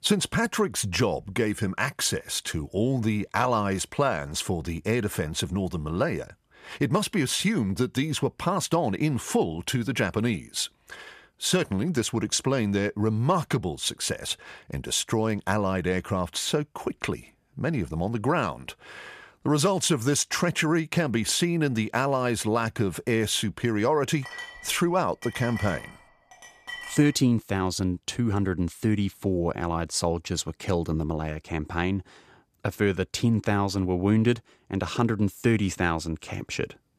Since Patrick's job gave him access to all the Allies' plans for the air defence of northern Malaya, it must be assumed that these were passed on in full to the Japanese. Certainly, this would explain their remarkable success in destroying Allied aircraft so quickly, many of them on the ground. The results of this treachery can be seen in the Allies' lack of air superiority throughout the campaign. 13,234 Allied soldiers were killed in the Malaya campaign, a further 10,000 were wounded, and 130,000 captured.